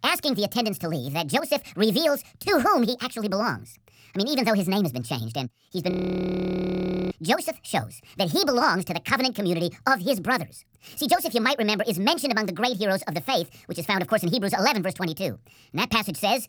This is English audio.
asking the attendants to leave, that Joseph reveals to whom he actually belongs. I mean, even though his name has been changed and he's been Joseph shows that he belongs to the covenant community of his brothers. See, Joseph, you might remember, is mentioned among the great heroes of the faith, which is found, of course, in Hebrews 11, verse 22. And that passage says,